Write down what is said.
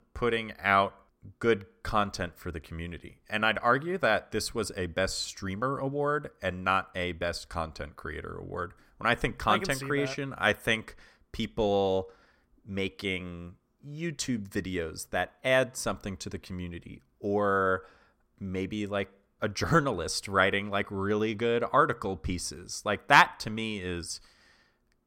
putting out good content for the community? And I'd argue that this was a best streamer award and not a best content creator award. When I think content I creation, that. I think people. Making YouTube videos that add something to the community, or maybe like a journalist writing like really good article pieces. Like, that to me is